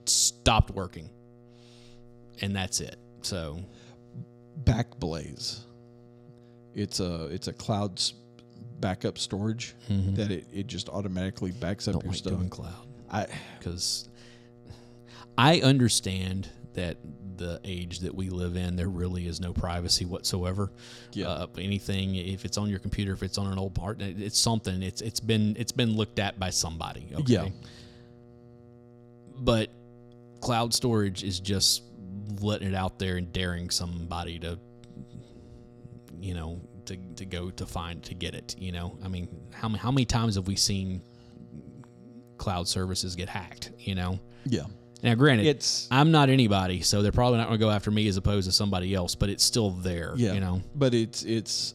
stopped working, and that's it. So backblaze it's a it's a cloud backup storage mm-hmm. that it, it just automatically backs up Don't your like stuff doing cloud i because i understand that the age that we live in there really is no privacy whatsoever yeah. uh, anything if it's on your computer if it's on an old part it's something it's it's been it's been looked at by somebody okay yeah. but cloud storage is just letting it out there and daring somebody to you know to, to go to find to get it you know i mean how how many times have we seen cloud services get hacked you know yeah now granted it's i'm not anybody so they're probably not going to go after me as opposed to somebody else but it's still there yeah you know but it's it's